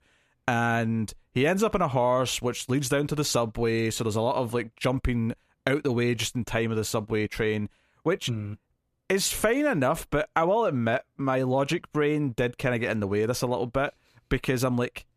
and he ends up in a horse, which leads down to the subway. so there's a lot of like jumping out the way just in time of the subway train, which mm. is fine enough, but i will admit my logic brain did kind of get in the way of this a little bit because i'm like,